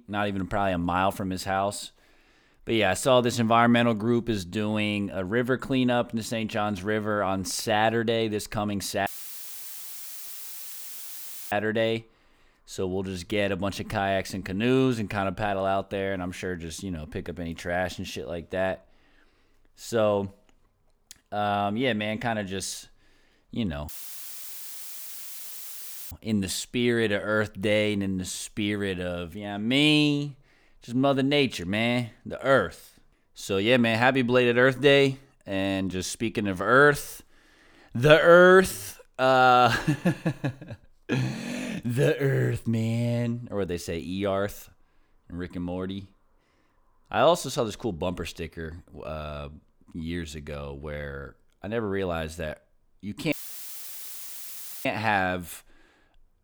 not even probably a mile from his house. But yeah, I saw this environmental group is doing a river cleanup in the St. John's River on Saturday, this coming Saturday so we'll just get a bunch of kayaks and canoes and kind of paddle out there and i'm sure just you know pick up any trash and shit like that so um, yeah man kind of just you know in the spirit of earth day and in the spirit of yeah you know, me just mother nature man the earth so yeah man happy bladed earth day and just speaking of earth the earth uh, the earth man or would they say earth Rick and Morty, I also saw this cool bumper sticker uh, years ago where I never realized that you can't have